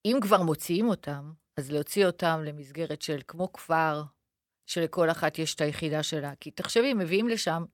כבר מוציאים אותם, אז להוציא אותם למסגרת של כמו כפר, שלכל אחת יש את היחידה שלה. כי תחשבי, מביאים לשם,